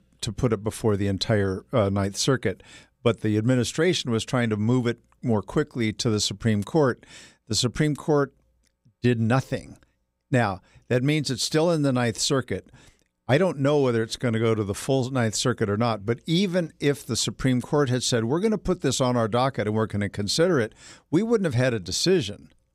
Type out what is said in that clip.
to put it before the entire uh, Ninth Circuit, but the administration was trying to move it more quickly to the Supreme Court. The Supreme Court did nothing. Now that means it's still in the Ninth Circuit. I don't know whether it's going to go to the full Ninth Circuit or not. But even if the Supreme Court had said we're going to put this on our docket and we're going to consider it, we wouldn't have had a decision